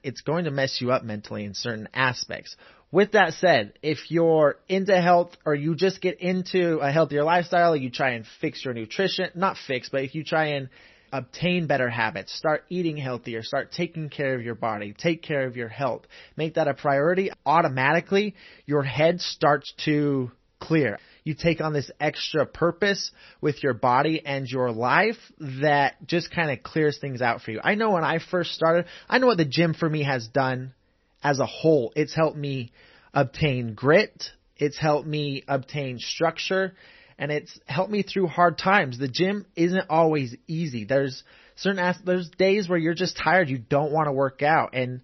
it's going to mess you up mentally in certain aspects with that said if you're into health or you just get into a healthier lifestyle you try and fix your nutrition not fix but if you try and Obtain better habits, start eating healthier, start taking care of your body, take care of your health, make that a priority. Automatically, your head starts to clear. You take on this extra purpose with your body and your life that just kind of clears things out for you. I know when I first started, I know what the gym for me has done as a whole. It's helped me obtain grit, it's helped me obtain structure and it's helped me through hard times. The gym isn't always easy. There's certain there's days where you're just tired, you don't want to work out. And